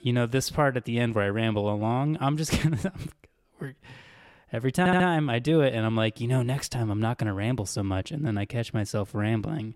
you know this part at the end where I ramble along. I'm just gonna every time I do it, and I'm like, you know, next time I'm not gonna ramble so much. And then I catch myself rambling,